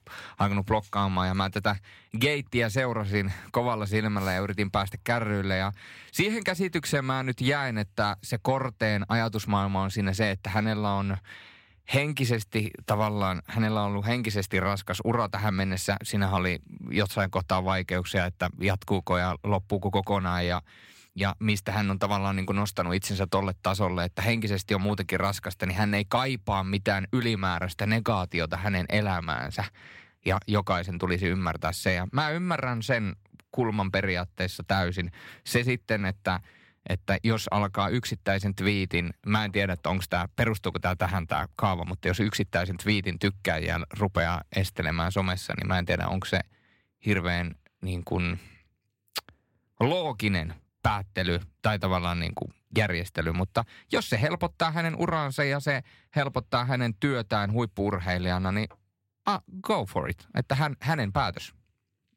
alettu blokkaamaan. Ja Mä tätä geittiä seurasin kovalla silmällä ja yritin päästä kärryille. Ja siihen käsitykseen mä nyt jäin, että se Korteen ajatusmaailma on siinä se, että hänellä on... Henkisesti tavallaan, hänellä on ollut henkisesti raskas ura tähän mennessä. Siinä oli jossain kohtaa vaikeuksia, että jatkuuko ja loppuuko kokonaan. Ja, ja mistä hän on tavallaan niin kuin nostanut itsensä tolle tasolle, että henkisesti on muutenkin raskasta. Niin hän ei kaipaa mitään ylimääräistä negaatiota hänen elämäänsä. Ja jokaisen tulisi ymmärtää se. Ja mä ymmärrän sen kulman periaatteessa täysin. Se sitten, että että jos alkaa yksittäisen twiitin, mä en tiedä, että tää, perustuuko tähän tämä kaava, mutta jos yksittäisen twiitin tykkää ja rupeaa estelemään somessa, niin mä en tiedä, onko se hirveän niin kun, looginen päättely tai tavallaan niin kun, järjestely, mutta jos se helpottaa hänen uraansa ja se helpottaa hänen työtään huippurheilijana, niin uh, go for it, että hän, hänen päätös.